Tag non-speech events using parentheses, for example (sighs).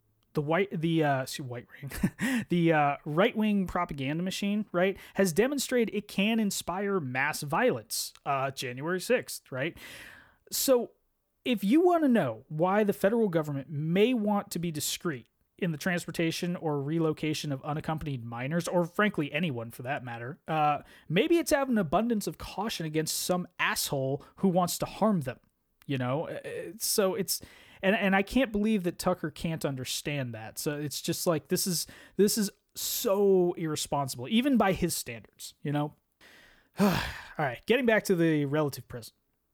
the white, the uh, white wing, (laughs) the uh, right wing propaganda machine, right, has demonstrated it can inspire mass violence. Uh, January sixth, right? So, if you want to know why the federal government may want to be discreet in the transportation or relocation of unaccompanied minors, or frankly anyone for that matter, uh, maybe it's having an abundance of caution against some asshole who wants to harm them. You know, so it's. And, and I can't believe that Tucker can't understand that. So it's just like, this is, this is so irresponsible, even by his standards, you know? (sighs) All right. Getting back to the relative prison.